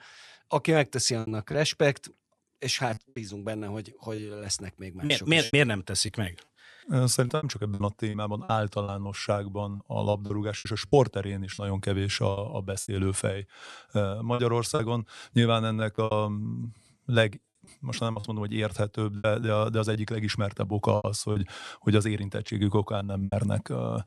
aki megteszi annak respekt, és hát bízunk benne, hogy, hogy lesznek még mások. miért, miért, miért nem teszik meg? Szerintem nem csak ebben a témában, általánosságban a labdarúgás és a sport terén is nagyon kevés a, a beszélő fej Magyarországon. Nyilván ennek a leg most nem azt mondom, hogy érthetőbb, de, de, az egyik legismertebb oka az, hogy, hogy az érintettségük okán nem mernek